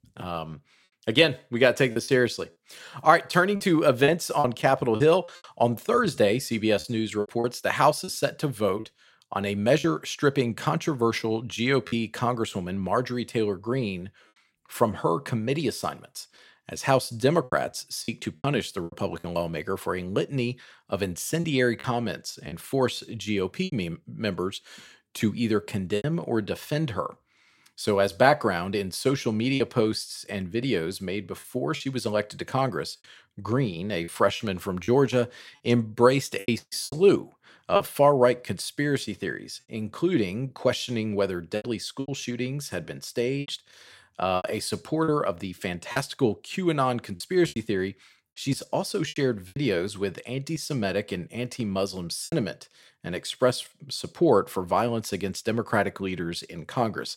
um, again, we got to take this seriously. All right, turning to events on Capitol Hill on Thursday, CBS News reports the House is set to vote on a measure stripping controversial GOP Congresswoman Marjorie Taylor Greene from her committee assignments. As House Democrats seek to punish the Republican lawmaker for a litany of incendiary comments and force GOP mem- members to either condemn or defend her. So, as background in social media posts and videos made before she was elected to Congress, Green, a freshman from Georgia, embraced a slew of far right conspiracy theories, including questioning whether deadly school shootings had been staged. Uh, a supporter of the fantastical QAnon conspiracy theory, she's also shared videos with anti Semitic and anti Muslim sentiment and expressed support for violence against Democratic leaders in Congress.